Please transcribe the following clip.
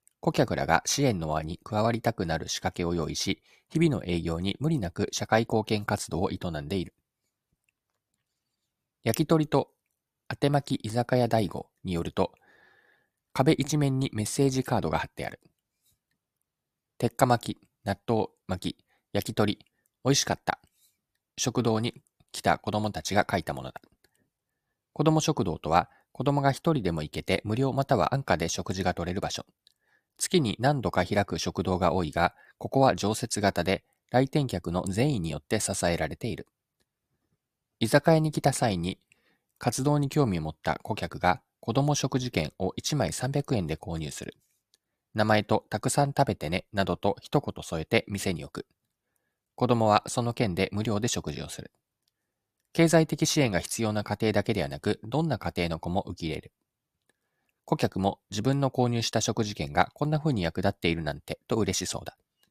顧客らが支援の輪に加わりたくなる仕掛けを用意し、日々の営業に無理なく社会貢献活動を営んでいる。焼き鳥と当て巻居酒屋大醐によると、壁一面にメッセージカードが貼ってある。鉄火巻き、納豆巻き、焼き鳥、美味しかった。食堂に来た子供たちが書いたものだ。子供食堂とは、子供が一人でも行けて無料または安価で食事が取れる場所。月に何度か開く食堂が多いが、ここは常設型で来店客の善意によって支えられている。居酒屋に来た際に、活動に興味を持った顧客が、子供食事券を1枚300円で購入する。名前と、たくさん食べてね、などと一言添えて店に置く。子供はその件で無料で食事をする。経済的支援が必要な家庭だけではなく、どんな家庭の子も受け入れる。顧客も自分の購入した食事券がこんな風に役立っているなんてと嬉しそうだ